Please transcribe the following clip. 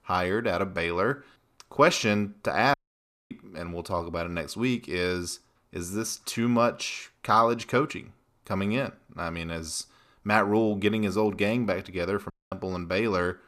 hired out of Baylor. Question to ask and we'll talk about it next week is: Is this too much college coaching coming in? I mean, is Matt Rule getting his old gang back together from Temple and Baylor?